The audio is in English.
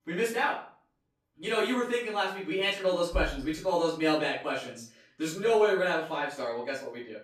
We missed out. You know, you were thinking last week. We answered all those questions. We took all those mailbag questions. There's no way we're gonna have a five-star. Well, guess what we do?